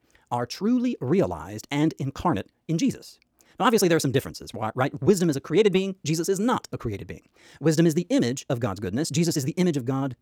are truly realized and incarnate in Jesus. Now, obviously, there are some differences, right? Wisdom is a created being. Jesus is not a created being. Wisdom is the image of God's goodness. Jesus is the image of God